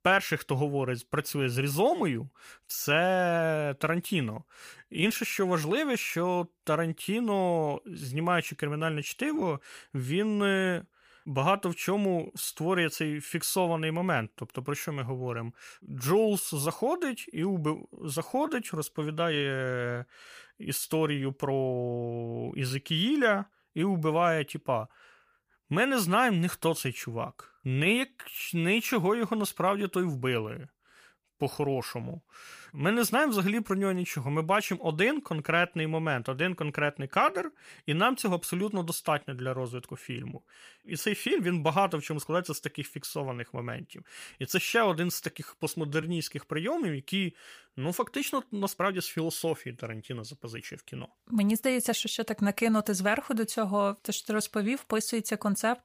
перший, хто говорить, працює з різомою, це Тарантіно. Інше, що важливо, що Тарантіно, знімаючи кримінальне чтиво, він багато в чому створює цей фіксований момент. Тобто, про що ми говоримо? Джоулс заходить, і вбив... заходить розповідає історію про Ізикіїля і вбиває, тіпа. ми не знаємо, ніхто цей чувак, нічого його насправді той вбили. По-хорошому, ми не знаємо взагалі про нього нічого. Ми бачимо один конкретний момент, один конкретний кадр, і нам цього абсолютно достатньо для розвитку фільму. І цей фільм він багато в чому складається з таких фіксованих моментів. І це ще один з таких постмодерністських прийомів, які ну фактично насправді з філософії Тарантіна запозичує в кіно. Мені здається, що ще так накинути зверху до цього, те, що ти розповів вписується